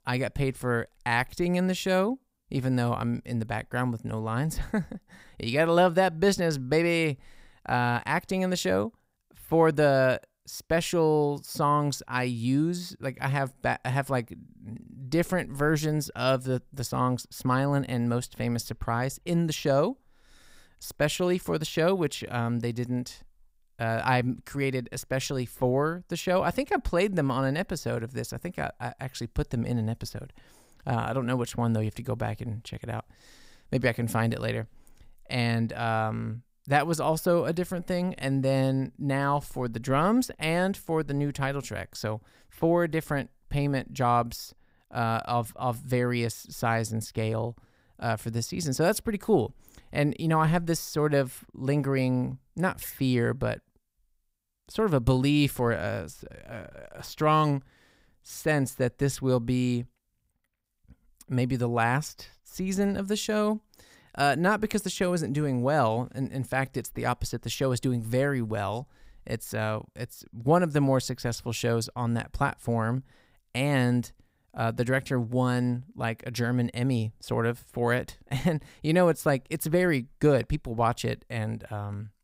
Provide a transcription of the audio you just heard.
I got paid for acting in the show. Even though I'm in the background with no lines, you gotta love that business, baby. Uh, acting in the show for the special songs I use. Like, I have ba- I have like different versions of the, the songs Smiling and Most Famous Surprise in the show, especially for the show, which um, they didn't, uh, I created especially for the show. I think I played them on an episode of this. I think I, I actually put them in an episode. Uh, I don't know which one though. You have to go back and check it out. Maybe I can find it later. And um, that was also a different thing. And then now for the drums and for the new title track. So four different payment jobs uh, of of various size and scale uh, for this season. So that's pretty cool. And you know I have this sort of lingering not fear but sort of a belief or a, a strong sense that this will be. Maybe the last season of the show. Uh, not because the show isn't doing well. In, in fact, it's the opposite. The show is doing very well. It's uh, it's one of the more successful shows on that platform. And uh, the director won like a German Emmy, sort of, for it. And, you know, it's like, it's very good. People watch it and um,